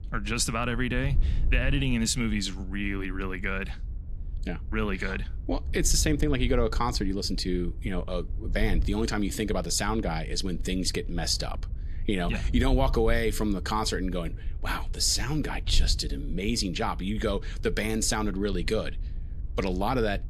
or just about every day, the editing in this movie is really really good. Yeah. Really good. Well, it's the same thing like you go to a concert, you listen to, you know, a band. The only time you think about the sound guy is when things get messed up. You know, yeah. you don't walk away from the concert and going, "Wow, the sound guy just did an amazing job." You go, "The band sounded really good." But a lot of that